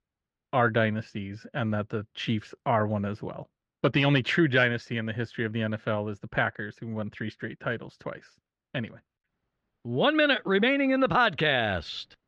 are dynasties and that the Chiefs are one as well but the only true dynasty in the history of the NFL is the Packers who won three straight titles twice anyway one minute remaining in the podcast